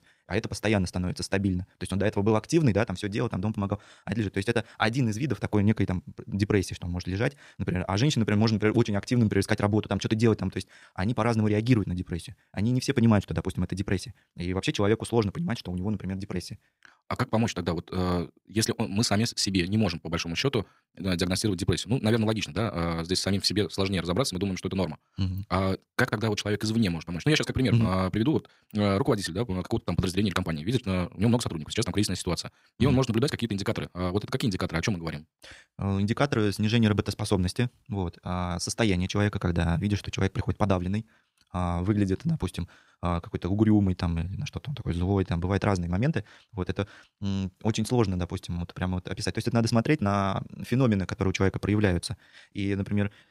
а это постоянно становится стабильно. То есть он до этого был активный, да, там все делал, там дом помогал, а это лежит. То есть это один из видов такой некой там депрессии, что он может лежать, например. А женщина, например, может например, очень активно, например, искать работу, там что-то делать, там, то есть они по-разному реагируют на депрессию. Они не все понимают, что, допустим, это депрессия. И вообще человеку сложно понимать, что у него, например, депрессия. А как помочь тогда, вот, если он, мы сами себе не можем, по большому счету, диагностировать депрессию? Ну, наверное, логично, да, здесь самим в себе сложнее разобраться, мы думаем, что это норма. Угу. А как тогда вот человек извне может помочь? Ну, я сейчас как пример угу. приведу. Вот руководитель да, какого-то там подразделения или компании видит, у него много сотрудников, сейчас там кризисная ситуация и он может наблюдать какие-то индикаторы. А вот это какие индикаторы, о чем мы говорим? Индикаторы снижения работоспособности, вот, а состояние человека, когда видишь, что человек приходит подавленный, а выглядит, допустим, какой-то угрюмый, там, или на что-то он такой злой, там бывают разные моменты. Вот это очень сложно, допустим, вот прямо вот описать. То есть это надо смотреть на феномены, которые у человека проявляются. И, например,